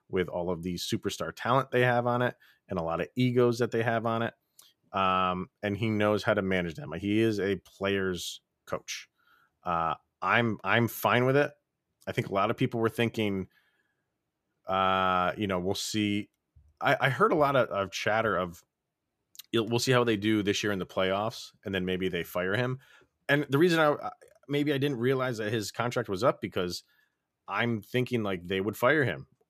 with all of the superstar talent they have on it, and a lot of egos that they have on it. Um, and he knows how to manage them. He is a player's coach. Uh, I'm, I'm fine with it. I think a lot of people were thinking, uh, you know, we'll see. I, I heard a lot of, of chatter of, we'll see how they do this year in the playoffs, and then maybe they fire him. And the reason I. I Maybe I didn't realize that his contract was up because I'm thinking like they would fire him,